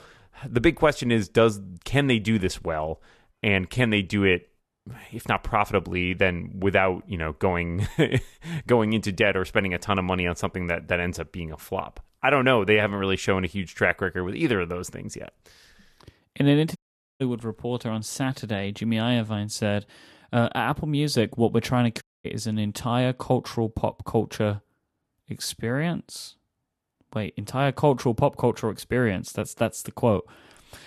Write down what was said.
the big question is: does can they do this well, and can they do it, if not profitably, then without you know going going into debt or spending a ton of money on something that that ends up being a flop? I don't know. They haven't really shown a huge track record with either of those things yet. In an interview Hollywood Reporter on Saturday, Jimmy Iovine said. Uh, at Apple Music, what we're trying to create is an entire cultural pop culture experience. Wait, entire cultural pop culture experience. That's that's the quote,